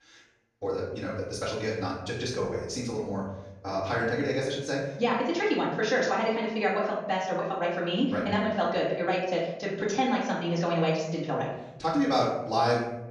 or the, you know, the the special gift not just, just go away. It seems a little more uh higher integrity i guess i should say yeah it's a tricky one for sure so i had to kind of figure out what felt best or what felt right for me right and that one felt good but you're right to to pretend like something is going away it just didn't feel right talk to me about live